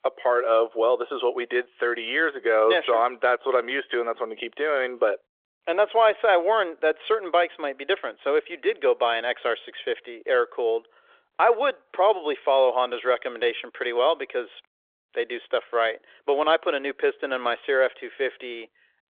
a part of well this is what we did 30 years ago yeah, so sure. I'm, that's what i'm used to and that's what i am keep doing but and that's why i say i warned that certain bikes might be different so if you did go buy an xr650 air-cooled i would probably follow honda's recommendation pretty well because they do stuff right but when i put a new piston in my crf 250